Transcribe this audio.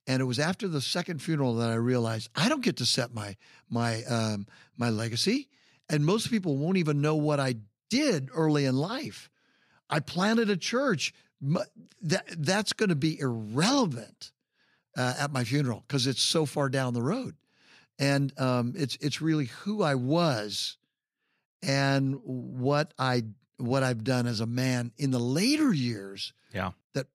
and it was after the second funeral that i realized i don't get to set my my um, my legacy and most people won't even know what i did early in life i planted a church that that's going to be irrelevant uh, at my funeral, because it's so far down the road, and um, it's it's really who I was and what I what I've done as a man in the later years, yeah. that